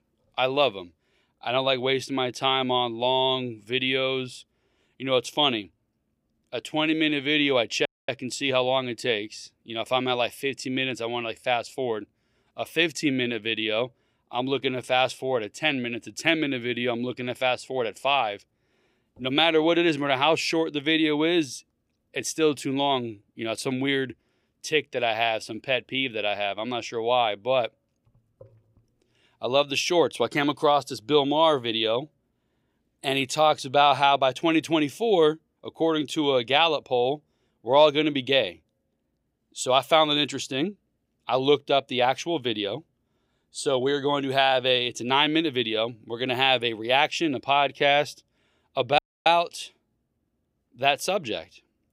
I love them. I don't like wasting my time on long videos. You know, it's funny. A 20 minute video, I check and see how long it takes. You know, if I'm at like 15 minutes, I want to like fast forward. A 15 minute video, I'm looking to fast forward a 10 minute to 10 minute video. I'm looking to fast forward at five. No matter what it is, no matter how short the video is, it's still too long. You know, it's some weird tick that I have, some pet peeve that I have. I'm not sure why, but I love the shorts. So I came across this Bill Maher video and he talks about how by 2024, according to a Gallup poll, we're all gonna be gay. So I found that interesting i looked up the actual video so we're going to have a it's a nine minute video we're going to have a reaction a podcast about that subject